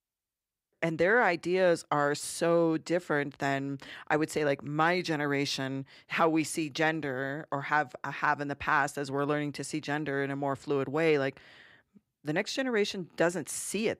and their ideas are so different than i would say like my generation how we see gender or have have in the past as we're learning to see gender in a more fluid way like the next generation doesn't see it